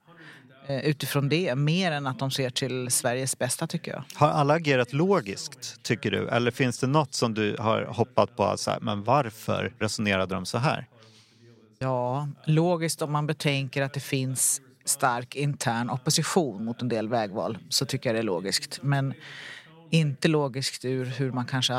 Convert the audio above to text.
utifrån det mer än att de ser till Sveriges bästa tycker jag. Har alla agerat logiskt, tycker du? Eller finns det något som du har hoppat på? Så här, men Varför resonerade de så här? Ja, logiskt om man betänker att det finns stark intern opposition mot en del vägval så tycker jag det är logiskt. Men inte logiskt ur hur man kanske